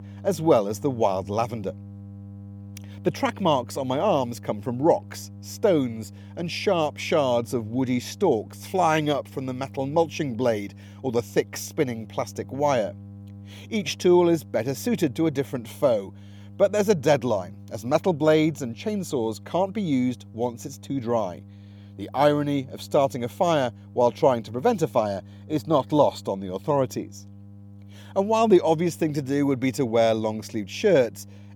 as well as the wild lavender. The track marks on my arms come from rocks, stones, and sharp shards of woody stalks flying up from the metal mulching blade or the thick spinning plastic wire. Each tool is better suited to a different foe, but there's a deadline, as metal blades and chainsaws can't be used once it's too dry. The irony of starting a fire while trying to prevent a fire is not lost on the authorities. And while the obvious thing to do would be to wear long sleeved shirts,